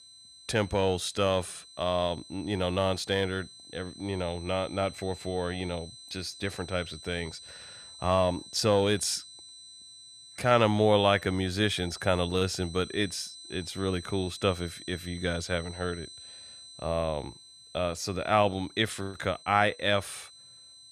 tempo stuff, um, you know, non standard, you know, not 4 not 4, you know, just different types of things. Um, so it's kind of more like a musician's kind of listen but it's it's really cool stuff if if you guys haven't heard it um uh so the album ifrica i f